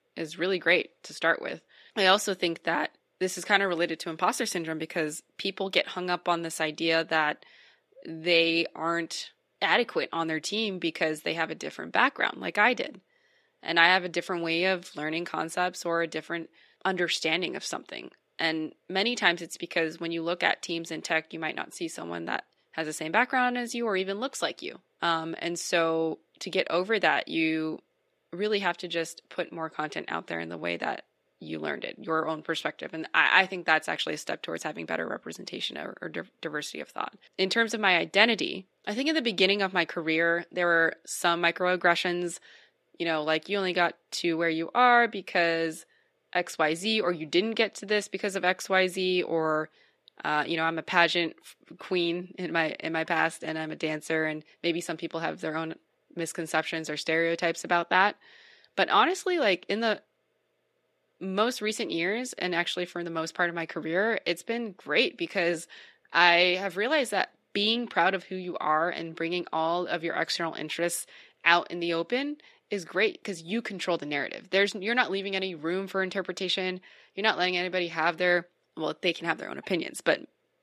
is really great to start with. I also think that this is kind of related to imposter syndrome because people get hung up on this idea that they aren't adequate on their team because they have a different background like I did. And I have a different way of learning concepts or a different understanding of something. And many times it's because when you look at teams in tech, you might not see someone that has the same background as you or even looks like you. Um, and so to get over that, you really have to just put more content out there in the way that you learned it, your own perspective. And I, I think that's actually a step towards having better representation or, or di- diversity of thought. In terms of my identity, I think in the beginning of my career, there were some microaggressions. You know, like you only got to where you are because X Y Z, or you didn't get to this because of X Y Z, or uh, you know, I'm a pageant queen in my in my past, and I'm a dancer, and maybe some people have their own misconceptions or stereotypes about that. But honestly, like in the most recent years, and actually for the most part of my career, it's been great because I have realized that being proud of who you are and bringing all of your external interests out in the open is great because you control the narrative there's you're not leaving any room for interpretation you're not letting anybody have their well they can have their own opinions but